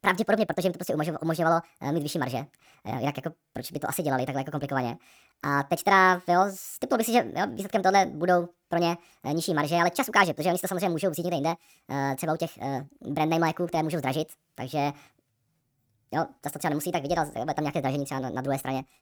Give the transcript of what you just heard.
pravděpodobně, protože jim to prostě umožňovalo mít vyšší marže. Jinak jako, proč by to asi dělali takhle jako komplikovaně. A teď teda, jo, stypnul bych si, že jo, výsledkem tohle budou pro ně nižší marže, ale čas ukáže, protože oni si to samozřejmě můžou vzít někde jinde. Třeba u těch brand name léků, které můžou zdražit. Takže Jo, zase to třeba nemusí tak vidět, ale bude tam nějaké zdražení třeba na, na druhé straně.